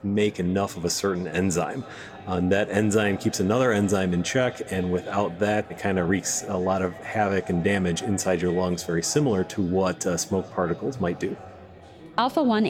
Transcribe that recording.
make enough of a certain enzyme. Um, that enzyme keeps another enzyme in check. And without that, it kind of wreaks a lot of havoc and damage inside your lungs, very similar to what uh, smoke particles might do. Alpha 1